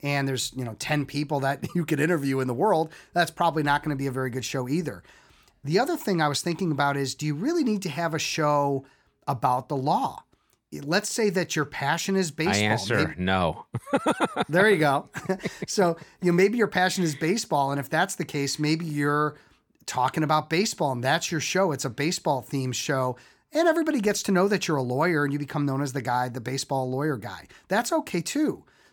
and there's, you know, 10 people that you could interview in the world, that's probably not going to be a very good show either. The other thing I was thinking about is, do you really need to have a show about the law? Let's say that your passion is baseball. I answer maybe, no. there you go. so you know, maybe your passion is baseball, and if that's the case, maybe you're talking about baseball, and that's your show. It's a baseball themed show, and everybody gets to know that you're a lawyer, and you become known as the guy, the baseball lawyer guy. That's okay too.